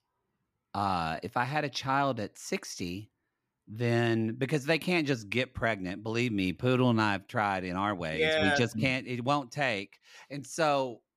uh, if I had a child at sixty, then because they can't just get pregnant. Believe me, Poodle and I have tried in our ways. Yeah. We just can't. It won't take. And so